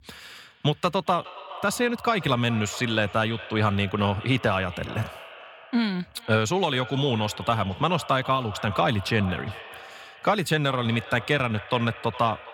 Mutta tota, tässä ei nyt kaikilla mennyt silleen tämä juttu ihan niin kuin on hita ajatellen. Mm. Sulla oli joku muu nosto tähän, mutta mä nostan aika aluksi tämän Kylie Jennerin. Kylie Jenner oli nimittäin kerännyt tonne tota